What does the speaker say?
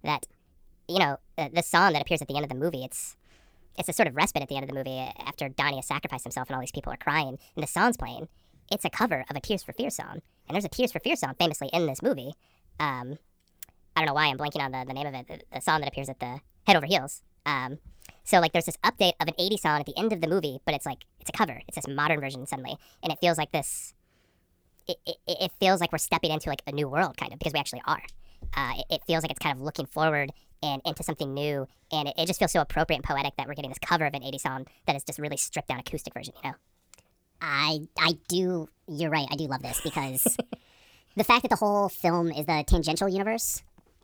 That you know, uh, the song that appears at the end of the movie. It's it's a sort of respite at the end of the movie after Donnie has sacrificed himself and all these people are crying. And the song's playing. It's a cover of a Tears for Fear song. And there's a Tears for Fear song famously in this movie. Um, I don't know why I'm blanking on the, the name of it, the, the song that appears at the head over heels. Um, so, like, there's this update of an 80s song at the end of the movie, but it's like, it's a cover. It's this modern version suddenly. And it feels like this it, it it feels like we're stepping into like a new world kind of because we actually are. Uh it, it feels like it's kind of looking forward and into something new and it, it just feels so appropriate and poetic that we're getting this cover of an 80s song that is just really stripped down acoustic version, you know? I I do you're right, I do love this because the fact that the whole film is the tangential universe uh,